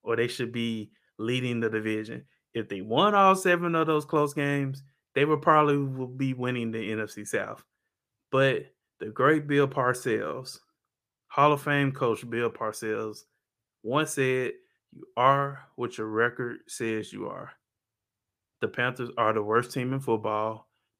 or they should be leading the division. If they won all seven of those close games, they will probably will be winning the NFC South. But the great Bill Parcells, Hall of Fame coach Bill Parcells, once said, you are what your record says you are. The Panthers are the worst team in football